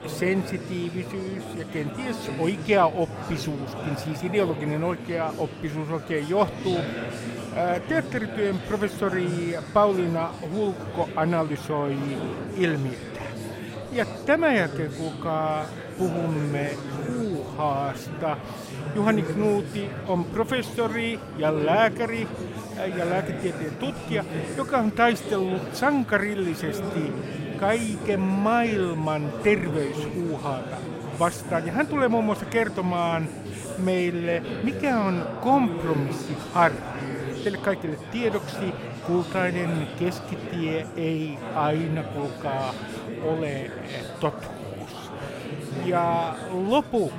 sensitiivisyys ja kenties oikea oppisuuskin, siis ideologinen oikea oppisuus oikein johtuu. Teatterityön professori Paulina Hulkko analysoi ilmiötä. Ja tämän jälkeen kun puhumme huuhaasta. Juhani Knuuti on professori ja lääkäri ja lääketieteen tutkija, joka on taistellut sankarillisesti Kaiken maailman terveyshuuhaata vastaan. Ja hän tulee muun muassa kertomaan meille, mikä on kompromissiharra. Teille kaikille tiedoksi, kultainen keskitie ei aina kulkaa ole totuus. Ja